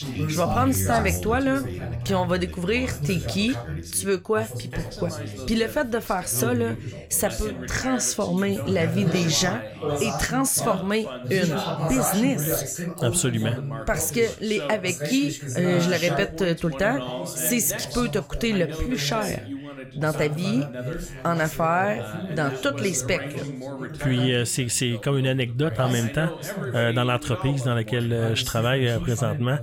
je vais prendre du temps avec toi, là. » Pis on va découvrir t'es qui, tu veux quoi, puis pourquoi. Puis le fait de faire ça, là, ça peut transformer la vie des gens et transformer une business. Absolument. Parce que les avec qui, euh, je le répète euh, tout le temps, c'est ce qui peut te coûter le plus cher dans ta vie, en affaires, dans tous les spectres. Puis euh, c'est, c'est comme une anecdote en même temps. Euh, dans l'entreprise dans laquelle euh, je travaille euh, présentement,